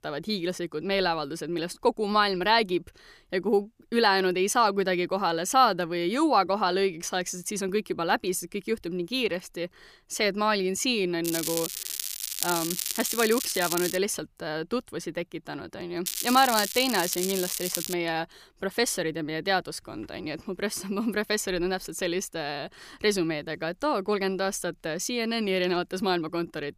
hiiglaslikud meeleavaldused , millest kogu maailm räägib ja kuhu ülejäänud ei saa kuidagi kohale saada või ei jõua kohale õigeks ajaks , sest siis on kõik juba läbi , sest kõik juhtub nii kiiresti . see , et ma olin siin , on nagu Um, hästi palju uksi avanud ja lihtsalt tutvusi tekitanud , on ju , ja ma arvan , et teine asi on kindlasti lihtsalt meie professorid ja meie teaduskond , on ju , et mu professor , mu professorid on täpselt selliste resümeediaga , et kuulge , on kolmkümmend aastat CNN-i erinevates